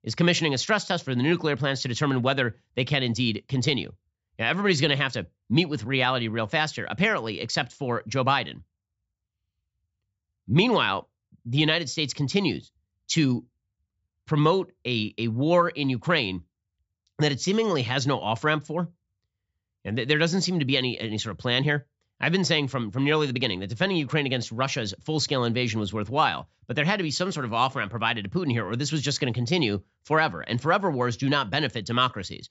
is commissioning a stress test for the nuclear plants to determine whether they can indeed continue now, everybody's going to have to meet with reality real faster apparently except for joe biden meanwhile the united states continues to promote a, a war in ukraine that it seemingly has no off-ramp for and th- there doesn't seem to be any, any sort of plan here i've been saying from, from nearly the beginning that defending ukraine against russia's full-scale invasion was worthwhile, but there had to be some sort of off-ramp provided to putin here, or this was just going to continue forever. and forever wars do not benefit democracies.